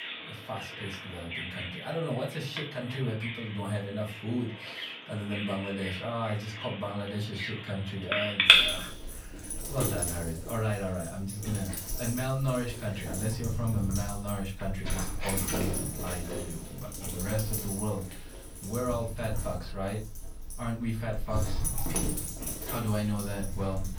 a fast-paced developing country. I don't know what's a shit country where people don't have enough food, other than Bangladesh. Oh, I just called Bangladesh a shit country. Ah, uh, yeah. Well done, Harith. All right, all right. I'm just gonna a malnourished country. Unless you're from a malnourished country, this point doesn't apply to you. But for the rest of the world, we're all fat fucks, right? Aren't we fat fucks? How do I know that? Well,